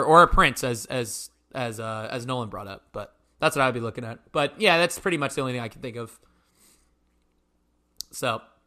or a Prince as as as uh as Nolan brought up, but that's what I'd be looking at. But yeah, that's pretty much the only thing I can think of. So, um,